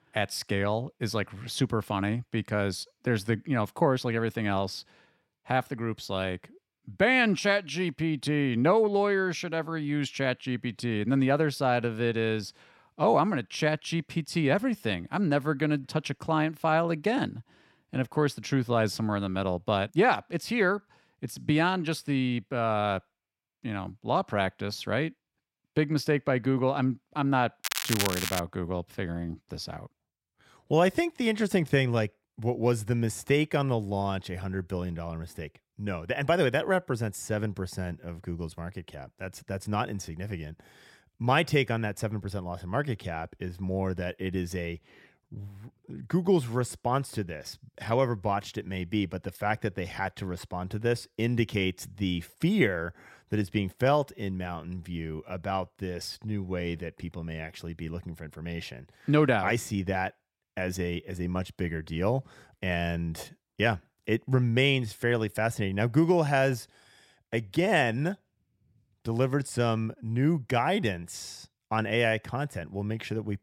at scale is like super funny because there's the you know of course like everything else half the groups like Ban chat GPT. No lawyer should ever use chat GPT. And then the other side of it is, oh, I'm gonna chat GPT everything. I'm never gonna touch a client file again. And of course the truth lies somewhere in the middle. But yeah, it's here. It's beyond just the uh, you know law practice, right? Big mistake by Google. I'm I'm not too worried about Google figuring this out. Well, I think the interesting thing, like what was the mistake on the launch, a hundred billion dollar mistake. No. And by the way, that represents 7% of Google's market cap. That's that's not insignificant. My take on that 7% loss in market cap is more that it is a Google's response to this, however botched it may be, but the fact that they had to respond to this indicates the fear that is being felt in Mountain View about this new way that people may actually be looking for information. No doubt. I see that as a as a much bigger deal and yeah, it remains fairly fascinating. Now Google has again delivered some new guidance on AI content. We'll make sure that we